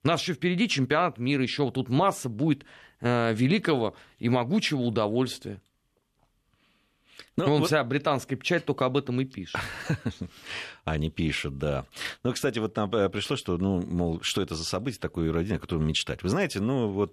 У нас еще впереди чемпионат мира, еще вот тут масса будет великого и могучего удовольствия. Ну, Он вот... вся британская печать только об этом и пишет. Они пишут, да. Ну, кстати, вот нам пришлось, что, ну, мол, что это за событие, такое о котором мечтать. Вы знаете, ну